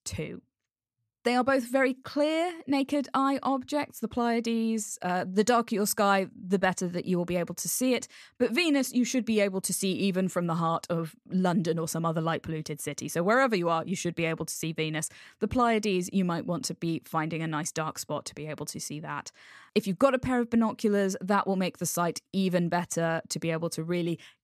two. They are both very clear naked eye objects. The Pleiades. Uh, the darker your sky, the better that you will be able to see it. But Venus, you should be able to see even from the heart of London or some other light polluted city. So wherever you are, you should be able to see Venus. The Pleiades, you might want to be finding a nice dark spot to be able to see that. If you've got a pair of binoculars, that will make the sight even better to be able to really